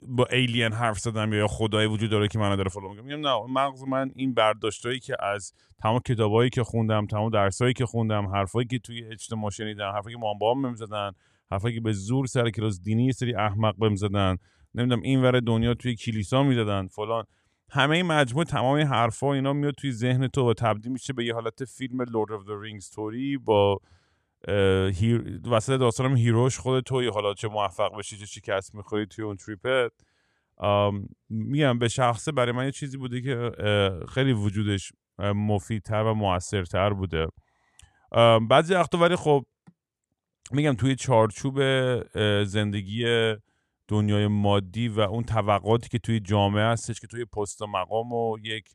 با ایلین حرف زدم یا خدای وجود داره که من داره فلو میگم نه مغز من این برداشت ای که از تمام کتابایی که خوندم تمام درسایی که خوندم حرفایی که توی اجتماع شنیدم حرفی که مامبا هم, با هم حرفایی که به زور سر کلاس دینی یه سری احمق بمزدن زدن نمیدونم این ور دنیا توی کلیسا میدادن فلان همه این مجموعه تمام این حرفا اینا میاد توی ذهن تو و تبدیل میشه به یه حالت فیلم لورد اف دی رینگز توری با هی... وسط داستان هم هیروش خود توی حالا چه موفق بشی چه شکست میخوری توی اون تریپت میگم به شخصه برای من یه چیزی بوده که خیلی وجودش مفیدتر و موثرتر بوده بعضی اختواری خب میگم توی چارچوب زندگی دنیای مادی و اون توقعاتی که توی جامعه هستش که توی پست و مقام و